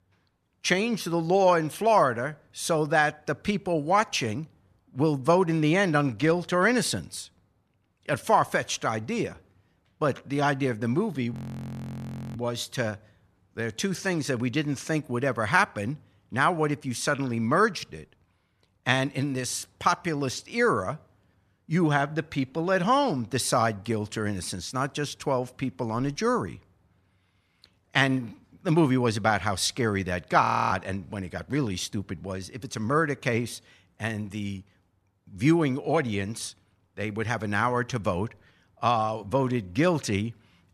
change the law in Florida so that the people watching will vote in the end on guilt or innocence. A far fetched idea, but the idea of the movie was to there are two things that we didn't think would ever happen. Now, what if you suddenly merged it? And in this populist era, you have the people at home decide guilt or innocence, not just 12 people on a jury. And the movie was about how scary that got, and when it got really stupid was, if it's a murder case and the viewing audience, they would have an hour to vote, uh, voted guilty,